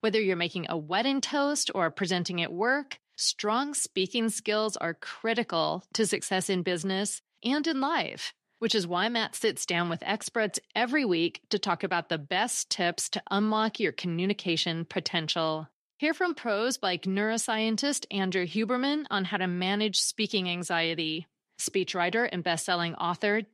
Whether you're making a wedding toast or presenting at work, strong speaking skills are critical to success in business and in life, which is why Matt sits down with experts every week to talk about the best tips to unlock your communication potential. Hear from pros like neuroscientist Andrew Huberman on how to manage speaking anxiety. Speechwriter and best-selling author